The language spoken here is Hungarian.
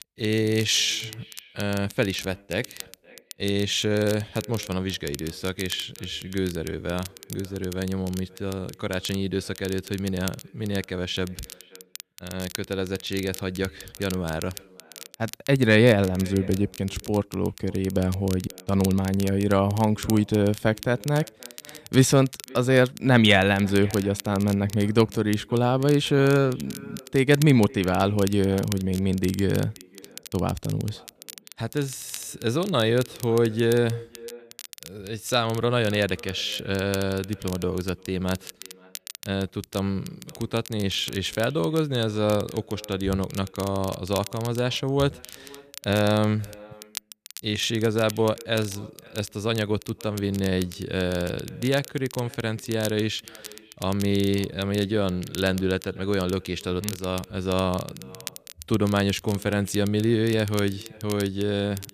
és uh, fel is vettek. És hát most van a vizsgai időszak, és, és gőzerővel, gőzerővel nyomom itt a karácsonyi időszak előtt, hogy minél, minél, kevesebb kötelezettséget hagyjak januárra. Hát egyre jellemzőbb egyébként sportoló körében, hogy tanulmányaira hangsúlyt fektetnek, viszont azért nem jellemző, hogy aztán mennek még doktori iskolába, és téged mi motivál, hogy, hogy még mindig tovább tanulsz? Hát ez, ez onnan jött, hogy egy számomra nagyon érdekes diplomadolgozat témát tudtam kutatni és, és feldolgozni, ez az okostadionoknak az alkalmazása volt, és igazából ez, ezt az anyagot tudtam vinni egy diákköri konferenciára is, ami, ami egy olyan lendületet, meg olyan lökést adott hmm. ez a, ez a tudományos konferencia milliője, hogy, hogy,